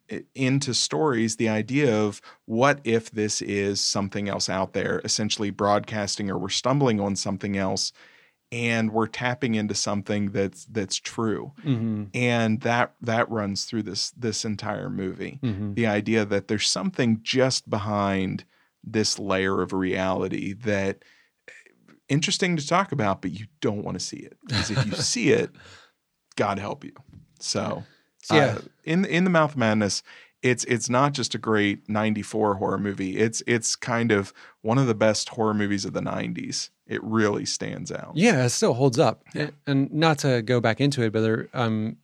into stories the idea of what if this is something else out there, essentially broadcasting or we're stumbling on something else, and we're tapping into something that's that's true. Mm-hmm. And that that runs through this this entire movie. Mm-hmm. The idea that there's something just behind this layer of reality that interesting to talk about but you don't want to see it because if you see it god help you so yeah uh, in in the mouth of madness it's it's not just a great 94 horror movie it's it's kind of one of the best horror movies of the 90s it really stands out yeah it still holds up and not to go back into it but i um,